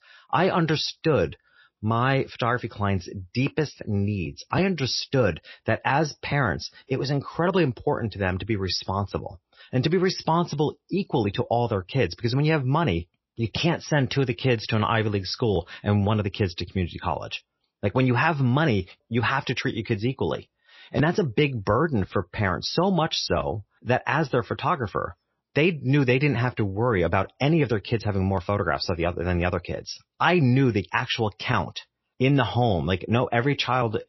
I understood my photography clients' deepest needs. I understood that as parents, it was incredibly important to them to be responsible and to be responsible equally to all their kids because when you have money you can't send two of the kids to an ivy league school and one of the kids to community college like when you have money you have to treat your kids equally and that's a big burden for parents so much so that as their photographer they knew they didn't have to worry about any of their kids having more photographs than the other, than the other kids i knew the actual count in the home like no every child